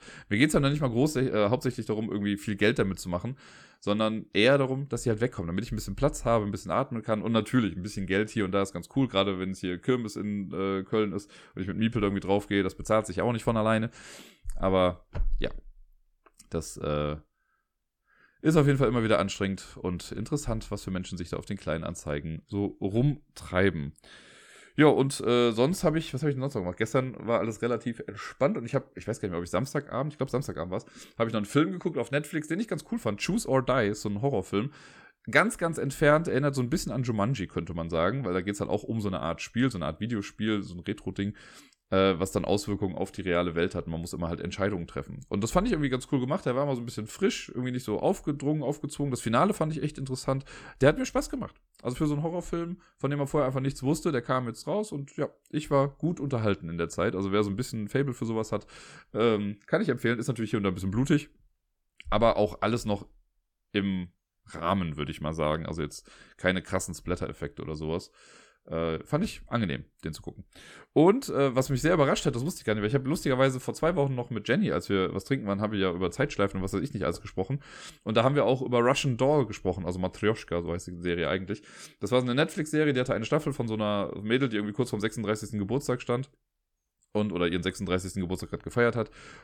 mir geht es dann nicht mal groß äh, hauptsächlich darum, irgendwie viel Geld damit zu machen, sondern eher darum, dass sie halt wegkommen, damit ich ein bisschen Platz habe, ein bisschen atmen kann und natürlich ein bisschen Geld hier und da ist ganz cool, gerade wenn es hier Kirmes in äh, Köln ist und ich mit Miepel irgendwie draufgehe, das bezahlt sich auch nicht von alleine. Aber ja, das... Äh, ist auf jeden Fall immer wieder anstrengend und interessant, was für Menschen sich da auf den kleinen Anzeigen so rumtreiben. Ja, und äh, sonst habe ich, was habe ich denn sonst noch gemacht? Gestern war alles relativ entspannt und ich habe, ich weiß gar nicht mehr, ob ich Samstagabend, ich glaube Samstagabend war es, habe ich noch einen Film geguckt auf Netflix, den ich ganz cool fand. Choose or Die, ist so ein Horrorfilm. Ganz, ganz entfernt erinnert so ein bisschen an Jumanji, könnte man sagen, weil da geht es halt auch um so eine Art Spiel, so eine Art Videospiel, so ein Retro-Ding was dann Auswirkungen auf die reale Welt hat. Man muss immer halt Entscheidungen treffen. Und das fand ich irgendwie ganz cool gemacht. Der war mal so ein bisschen frisch, irgendwie nicht so aufgedrungen, aufgezwungen. Das Finale fand ich echt interessant. Der hat mir Spaß gemacht. Also für so einen Horrorfilm, von dem man vorher einfach nichts wusste, der kam jetzt raus und ja, ich war gut unterhalten in der Zeit. Also wer so ein bisschen Fable für sowas hat, ähm, kann ich empfehlen. Ist natürlich hier ein bisschen blutig. Aber auch alles noch im Rahmen, würde ich mal sagen. Also jetzt keine krassen Splatter-Effekte oder sowas. Uh, fand ich angenehm, den zu gucken. Und uh, was mich sehr überrascht hat, das wusste ich gar nicht, weil ich habe lustigerweise vor zwei Wochen noch mit Jenny, als wir was trinken waren, habe ich ja über Zeitschleifen und was weiß ich nicht alles gesprochen. Und da haben wir auch über Russian Doll gesprochen, also Matryoshka, so heißt die Serie eigentlich. Das war so eine Netflix-Serie, die hatte eine Staffel von so einer Mädel, die irgendwie kurz vom 36. Geburtstag stand, und oder ihren 36. Geburtstag gerade gefeiert hat,